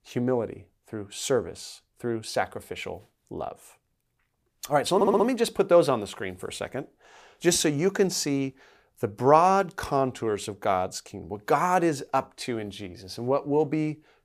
humility, through service, through sacrificial love. All right, so let me just put those on the screen for a second, just so you can see the broad contours of God's kingdom, what God is up to in Jesus, and what we'll be